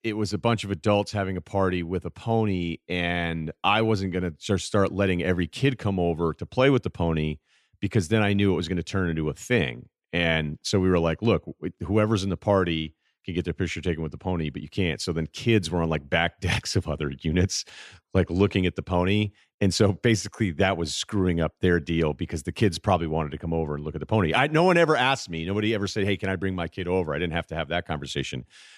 it was a bunch of adults having a party with a pony. And I wasn't going to just start letting every kid come over to play with the pony because then I knew it was going to turn into a thing. And so we were like, look, whoever's in the party. Get their picture taken with the pony, but you can't. So then, kids were on like back decks of other units, like looking at the pony. And so, basically, that was screwing up their deal because the kids probably wanted to come over and look at the pony. I, no one ever asked me, nobody ever said, Hey, can I bring my kid over? I didn't have to have that conversation.